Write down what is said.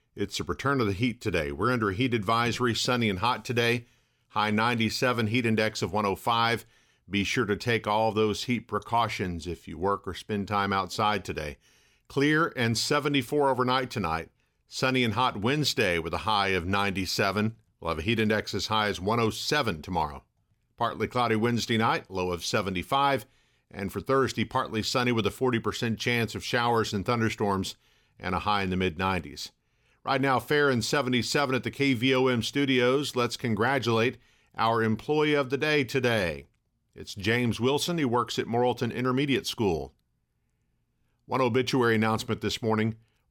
it's a return of the heat today. We're under a heat advisory, sunny and hot today. High 97, heat index of 105. Be sure to take all of those heat precautions if you work or spend time outside today. Clear and 74 overnight tonight. Sunny and hot Wednesday with a high of 97. We'll have a heat index as high as 107 tomorrow. Partly cloudy Wednesday night, low of 75. And for Thursday, partly sunny with a 40% chance of showers and thunderstorms and a high in the mid-90s. Right now, fair and 77 at the KVOM studios. Let's congratulate our employee of the day today. It's James Wilson. He works at Moralton Intermediate School. One obituary announcement this morning